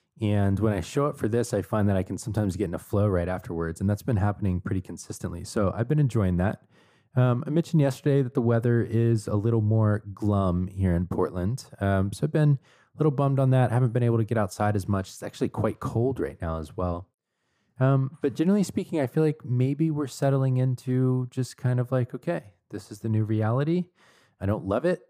And when I show up for this, I find that I can sometimes get in a flow right afterwards. And that's been happening pretty consistently. So I've been enjoying that. Um, I mentioned yesterday that the weather is a little more glum here in Portland. Um, so I've been a little bummed on that. I haven't been able to get outside as much. It's actually quite cold right now as well. Um, but generally speaking, I feel like maybe we're settling into just kind of like, okay, this is the new reality. I don't love it.